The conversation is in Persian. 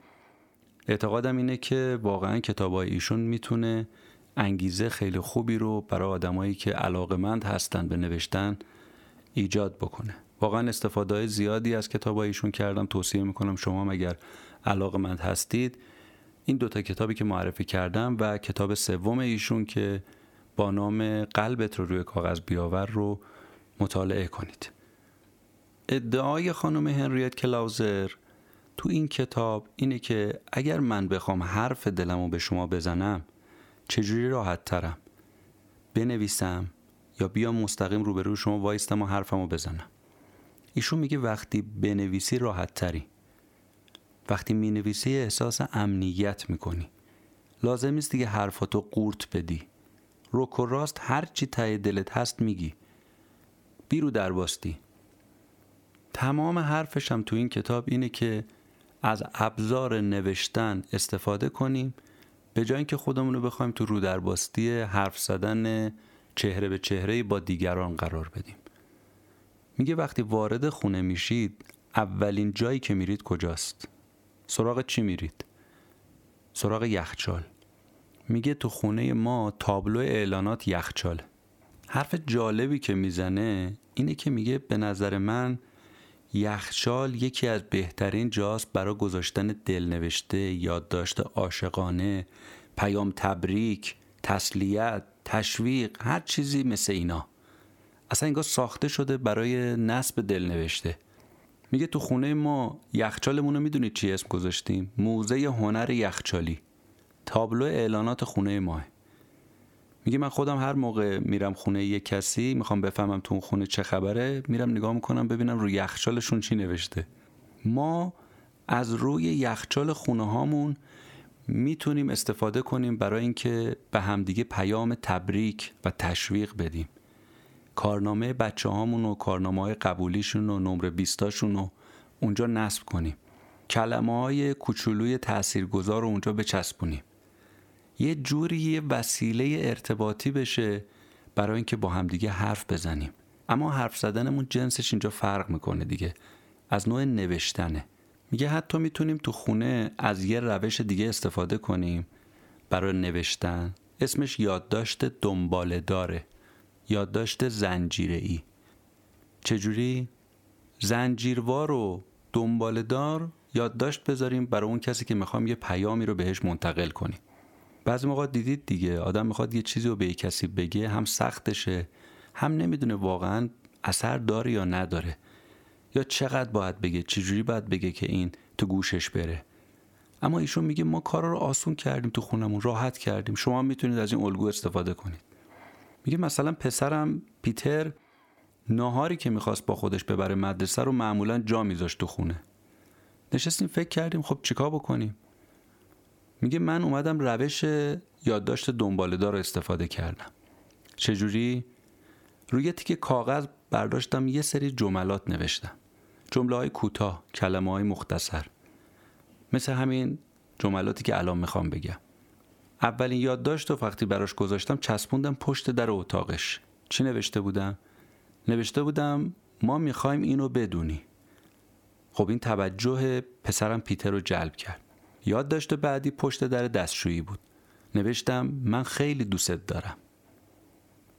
اعتقادم اینه که واقعا کتابای ایشون میتونه انگیزه خیلی خوبی رو برای آدمایی که علاقمند هستن به نوشتن ایجاد بکنه واقعا استفاده زیادی از کتاب ایشون کردم توصیه میکنم شما اگر علاقمند هستید این دوتا کتابی که معرفی کردم و کتاب سوم ایشون که با نام قلبت رو روی کاغذ بیاور رو مطالعه کنید ادعای خانم هنریت کلاوزر تو این کتاب اینه که اگر من بخوام حرف دلمو به شما بزنم چجوری راحت ترم؟ بنویسم؟ یا بیام مستقیم روبرو شما وایستم و حرفمو بزنم؟ ایشون میگه وقتی بنویسی راحت تری وقتی مینویسی احساس امنیت میکنی لازم نیست دیگه حرفاتو قورت بدی رک و راست هرچی ته دلت هست میگی بیرو در باستی تمام حرفشم تو این کتاب اینه که از ابزار نوشتن استفاده کنیم به جای اینکه خودمون رو بخوایم تو رو در حرف زدن چهره به چهره با دیگران قرار بدیم میگه وقتی وارد خونه میشید اولین جایی که میرید کجاست سراغ چی میرید سراغ یخچال میگه تو خونه ما تابلو اعلانات یخچاله حرف جالبی که میزنه اینه که میگه به نظر من یخچال یکی از بهترین جاست برای گذاشتن دلنوشته یادداشت عاشقانه پیام تبریک تسلیت تشویق هر چیزی مثل اینا اصلا اینگاه ساخته شده برای نصب دلنوشته میگه تو خونه ما یخچالمون رو میدونید چی اسم گذاشتیم موزه هنر یخچالی تابلو اعلانات خونه ماه میگه من خودم هر موقع میرم خونه یک کسی میخوام بفهمم تو اون خونه چه خبره میرم نگاه میکنم ببینم روی یخچالشون چی نوشته ما از روی یخچال خونه هامون میتونیم استفاده کنیم برای اینکه به همدیگه پیام تبریک و تشویق بدیم کارنامه بچه هامون و کارنامه های قبولیشون و نمره بیستاشون رو اونجا نصب کنیم کلمه های کوچولوی تاثیرگذار رو اونجا بچسبونیم یه جوری یه وسیله ارتباطی بشه برای اینکه با همدیگه حرف بزنیم اما حرف زدنمون جنسش اینجا فرق میکنه دیگه از نوع نوشتنه میگه حتی میتونیم تو خونه از یه روش دیگه استفاده کنیم برای نوشتن اسمش یادداشت دنباله داره یادداشت زنجیره ای چجوری زنجیروار و دنبالدار یادداشت بذاریم برای اون کسی که میخوایم یه پیامی رو بهش منتقل کنیم بعضی موقع دیدید دیگه آدم میخواد یه چیزی رو به کسی بگه هم سختشه هم نمیدونه واقعا اثر داره یا نداره یا چقدر باید بگه چجوری باید بگه که این تو گوشش بره اما ایشون میگه ما کارا رو آسون کردیم تو خونمون راحت کردیم شما میتونید از این الگو استفاده کنید میگه مثلا پسرم پیتر ناهاری که میخواست با خودش ببره مدرسه رو معمولا جا میذاشت تو خونه نشستیم فکر کردیم خب چیکار بکنیم میگه من اومدم روش یادداشت دنباله دار استفاده کردم چجوری روی که کاغذ برداشتم یه سری جملات نوشتم جمله های کوتاه کلمه های مختصر مثل همین جملاتی که الان میخوام بگم اولین یادداشت و وقتی براش گذاشتم چسبوندم پشت در اتاقش چی نوشته بودم نوشته بودم ما میخوایم اینو بدونی خب این توجه پسرم پیتر رو جلب کرد یادداشت بعدی پشت در دستشویی بود نوشتم من خیلی دوست دارم